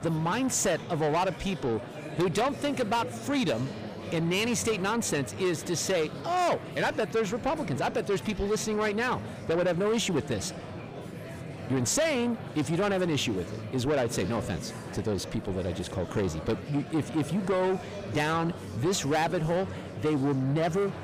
the mindset of a lot of people who don't think about freedom and nanny state nonsense is to say, oh, and I bet there's Republicans. I bet there's people listening right now that would have no issue with this. You're insane if you don't have an issue with it, is what I'd say. No offense to those people that I just call crazy. But you, if if you go down this rabbit hole, they will never.